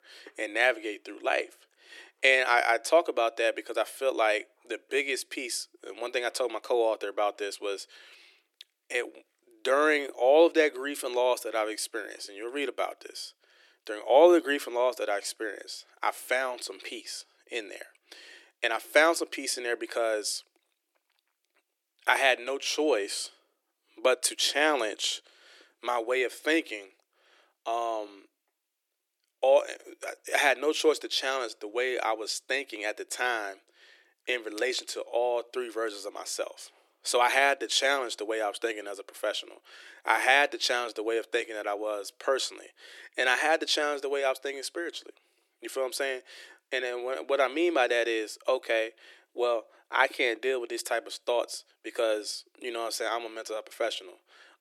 and navigate through life. And I, I talk about that because I feel like the biggest piece, one thing I told my co author about this was it, during all of that grief and loss that I've experienced, and you'll read about this during all the grief and loss that i experienced i found some peace in there and i found some peace in there because i had no choice but to challenge my way of thinking um, all, i had no choice to challenge the way i was thinking at the time in relation to all three versions of myself so i had to challenge the way i was thinking as a professional i had to challenge the way of thinking that i was personally and i had to challenge the way i was thinking spiritually you feel what i'm saying and, and what, what i mean by that is okay well i can't deal with these type of thoughts because you know what i'm saying i'm a mental health professional